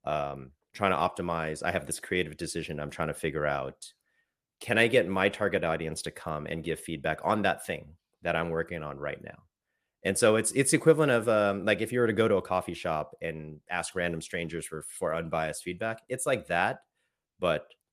um, trying to optimize. I have this creative decision. I'm trying to figure out: can I get my target audience to come and give feedback on that thing that I'm working on right now? And so it's it's equivalent of um, like if you were to go to a coffee shop and ask random strangers for for unbiased feedback. It's like that, but